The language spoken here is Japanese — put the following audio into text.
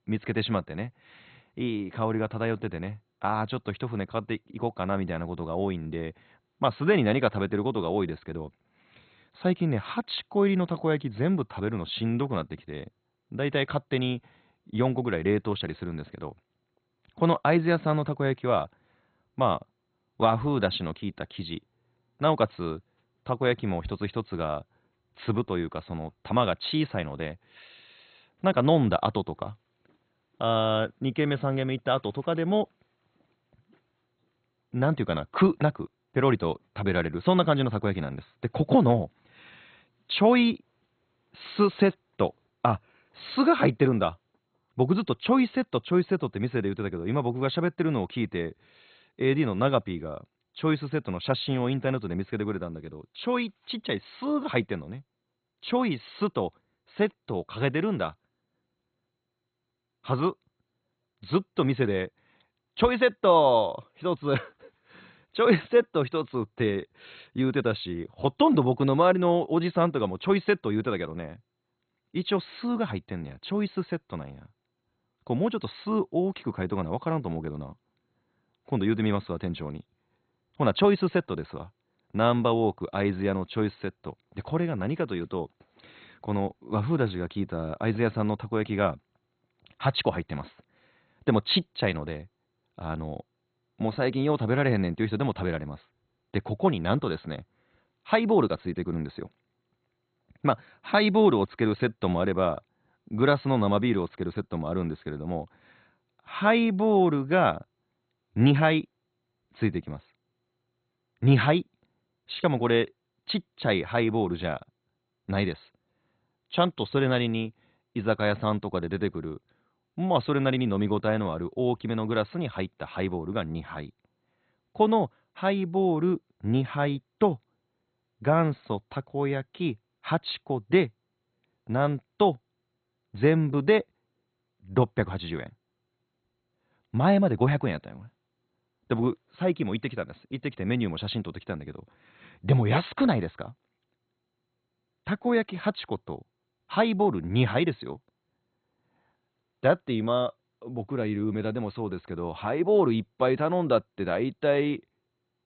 見つけてしまってねいい香りが漂っててねああちょっと一舟買っていこうかなみたいなことが多いんでま既に何か食べてることが多いですけど最近ね8個入りのたこ焼き全部食べるのしんどくなってきてだいたい勝手に4個ぐらい冷凍したりするんですけどこの会津屋さんのたこ焼きはまあ和風だしの効いた生地なおかつたこ焼きも一つ一つが粒というかそののが小さいのでなんか飲んだ後ととかあ2軒目3軒目行った後とかでも何ていうかな苦なくペロリと食べられるそんな感じのたこ焼きなんですでここのチョイスセットあ、酢が入ってるんだ僕ずっと「チョイセットチョイセット」って店で言ってたけど今僕が喋ってるのを聞いて AD のナガピーが。チョイスセットの写真をインターネットで見つけてくれたんだけど、ちょいちっちゃいスが入ってんのね。チョイスとセットをかけてるんだ。はず、ずっと店でチョイセット1つ、チョイセット1つって言うてたし、ほとんど僕の周りのおじさんとかもチョイセット言うてたけどね。一応、スが入ってんねや。チョイスセットなんや。こうもうちょっとス大きく書いとかなわからんと思うけどな。今度言うてみますわ、店長に。ほなチョイスセットですわナンバーウォークアイズヤのチョイスセットでこれが何かというとこの和風だしが聞いたアイズヤさんのたこ焼きが8個入ってますでもちっちゃいのであのもう最近よう食べられへんねんっていう人でも食べられますでここになんとですねハイボールがついてくるんですよまあハイボールをつけるセットもあればグラスの生ビールをつけるセットもあるんですけれどもハイボールが2杯ついてきます2杯しかもこれちっちゃいハイボールじゃないです。ちゃんとそれなりに居酒屋さんとかで出てくる、まあ、それなりに飲み応えのある大きめのグラスに入ったハイボールが2杯このハイボール2杯と元祖たこ焼き8個でなんと全部で680円。前まで500円やったよこれ。で僕最近も行ってきたんです。行ってきてメニューも写真撮ってきたんだけど。でも安くないですかたこ焼き8個とハイボール2杯ですよ。だって今僕らいる梅田でもそうですけど、ハイボール1杯頼んだって大体